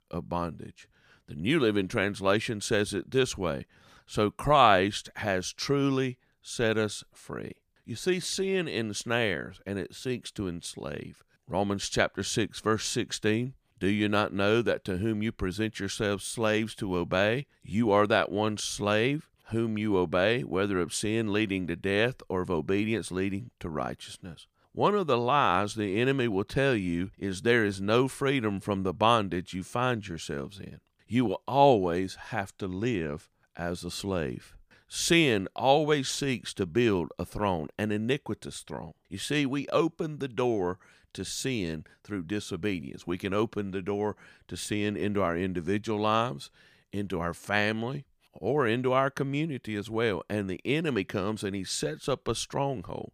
of bondage. The New Living Translation says it this way So Christ has truly set us free. You see, sin ensnares and it seeks to enslave. Romans chapter six verse sixteen. Do you not know that to whom you present yourselves slaves to obey, you are that one slave whom you obey, whether of sin leading to death or of obedience leading to righteousness? One of the lies the enemy will tell you is there is no freedom from the bondage you find yourselves in. You will always have to live as a slave. Sin always seeks to build a throne, an iniquitous throne. You see, we open the door to sin through disobedience. We can open the door to sin into our individual lives, into our family or into our community as well and the enemy comes and he sets up a stronghold